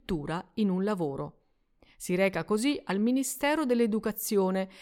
in un lavoro. Si reca così al Ministero dell'Educazione,